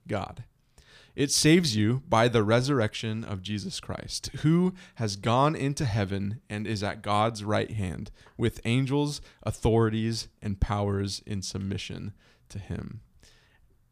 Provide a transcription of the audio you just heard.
God. It saves you by the resurrection of Jesus Christ, who has gone into heaven and is at God's right hand, with angels, authorities, and powers in submission to him.